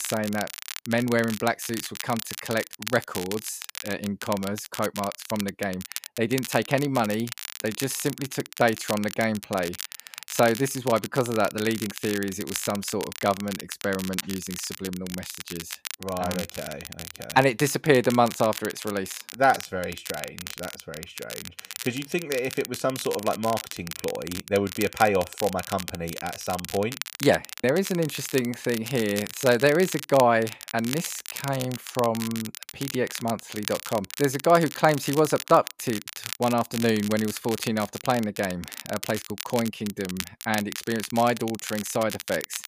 saying that men wearing black suits would come to collect records uh, in commas, quote marks from the game. They didn't take any money, they just simply took data on the gameplay. So, this is why, because of that, the leading theory is it was some sort of government experiment using subliminal messages right um, okay okay and it disappeared a month after its release that's very strange that's very strange because you'd think that if it was some sort of like marketing ploy there would be a payoff from a company at some point yeah there is an interesting thing here so there is a guy and this came from pdxmonthly.com there's a guy who claims he was abducted one afternoon when he was 14 after playing the game at a place called coin kingdom and experienced mind altering side effects